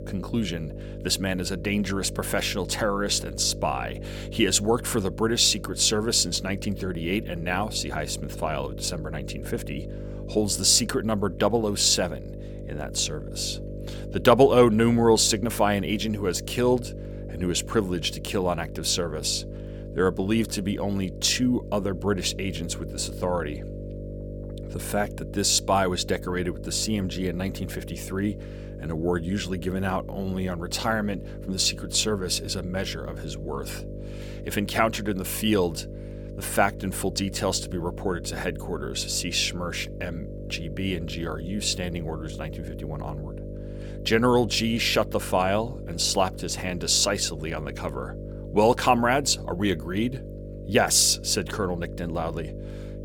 Conclusion This man is a dangerous professional terrorist and spy. He has worked for the British Secret Service since 1938 and now, see Highsmith file of December 1950, holds the secret number 007 in that service. The 00 numerals signify an agent who has killed and who is privileged to kill on active service. There are believed to be only two other British agents with this authority. The fact that this spy was decorated with the CMG in 1953, an award usually given out only on retirement from the Secret Service, is a measure of his worth. If encountered in the field, the fact and full details to be reported to headquarters. See Schmirsch, MGB, and GRU standing orders 1951 onward. General G. shut the file and slapped his hand decisively on the cover. Well, comrades, are we agreed? Yes," said Colonel Nickton loudly.